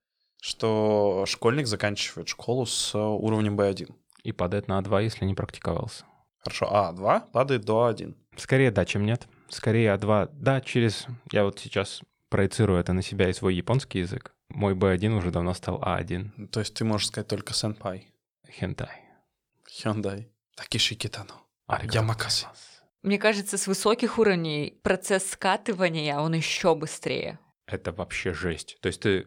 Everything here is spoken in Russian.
что школьник заканчивает школу с уровнем Б1. И падает на А2, если не практиковался. Хорошо, А2 падает до А1. Скорее да, чем нет скорее А2. Да, через... Я вот сейчас проецирую это на себя и свой японский язык. Мой B1 уже давно стал А1. То есть ты можешь сказать только сенпай? Хентай. Хендай. Такиши китано. Арика. Ямакаси. Мне кажется, с высоких уровней процесс скатывания, он еще быстрее. Это вообще жесть. То есть ты